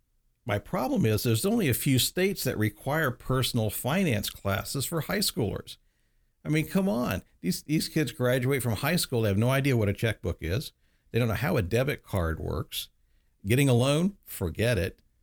my problem is there's only a few states that require personal finance classes for high schoolers. I mean, come on. These these kids graduate from high school. They have no idea what a checkbook is. They don't know how a debit card works. Getting a loan, forget it.